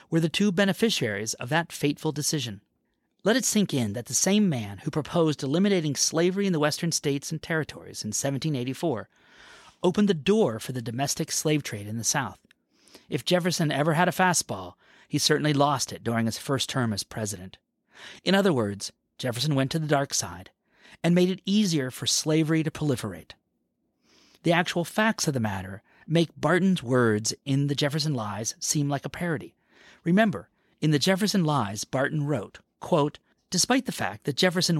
were the two beneficiaries of that fateful decision. Let it sink in that the same man who proposed eliminating slavery in the Western states and territories in 1784 opened the door for the domestic slave trade in the South. If Jefferson ever had a fastball, he certainly lost it during his first term as president. In other words, Jefferson went to the dark side and made it easier for slavery to proliferate. The actual facts of the matter make Barton's words in The Jefferson Lies seem like a parody. Remember, in The Jefferson Lies, Barton wrote, Quote, despite the fact that Jefferson